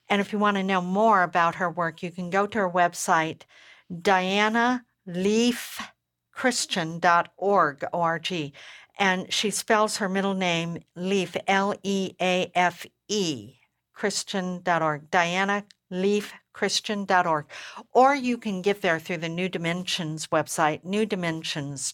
And if you want to know more about her work, you can go to her website, dianaleafchristian.org. O-R-G. And she spells her middle name Leaf, L E A F E, Christian.org, Diana Leaf Christian.org. Or you can get there through the New Dimensions website,